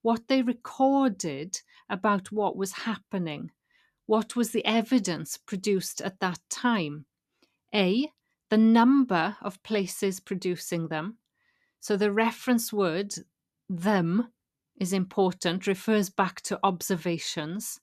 what they recorded about what was happening. What was the evidence produced at that time? A, the number of places producing them. So the reference word them is important, refers back to observations.